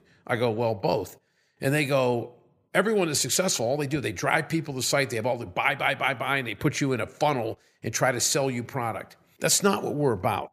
I go, well, both. And they go, everyone is successful. All they do, they drive people to the site. They have all the buy, buy, buy, buy, and they put you in a funnel and try to sell you product. That's not what we're about.